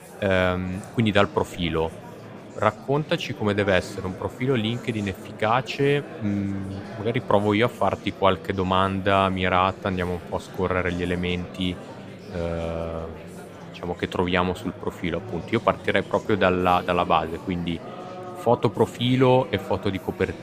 quindi dal profilo. Raccontaci come deve essere un profilo LinkedIn efficace. Mm, Magari provo io a farti qualche domanda mirata, andiamo un po' a scorrere gli elementi, diciamo, che troviamo sul profilo. Appunto, io partirei proprio dalla, dalla base: quindi, foto profilo e foto di